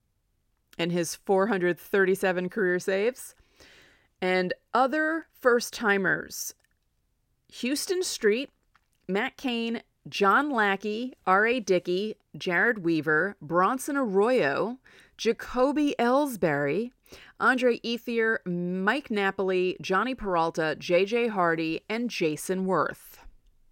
career saves. And other first timers Houston Street, Matt Cain. John Lackey, Ra Dickey, Jared Weaver, Bronson Arroyo, Jacoby Ellsbury, Andre Ethier, Mike Napoli, Johnny Peralta, JJ Hardy, and Jason Worth.